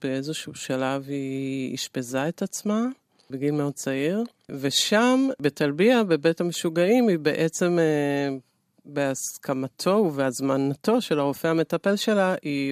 באיזשהו שלב היא אשפזה את עצמה. בגיל מאוד צעיר, ושם, בתלביה, בבית המשוגעים, היא בעצם, אה, בהסכמתו ובהזמנתו של הרופא המטפל שלה,